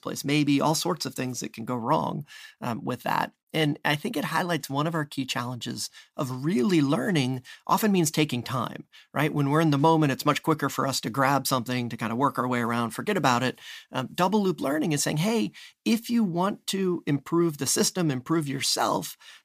place maybe all sorts of things that can go wrong um, with that. And I think it highlights one of our key challenges of really learning, often means taking time, right? When we're in the moment, it's much quicker for us to grab something to kind of work our way around, forget about it. Um, double loop learning is saying, hey, if you want to improve the system, improve yourself,